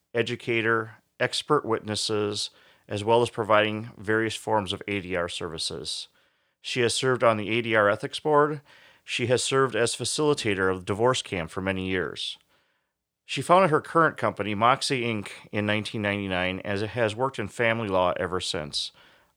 educator, expert witnesses, as well as providing various forms of ADR services. She has served on the ADR ethics board. She has served as facilitator of the divorce camp for many years. She founded her current company, Moxie Inc, in 1999, as it has worked in family law ever since.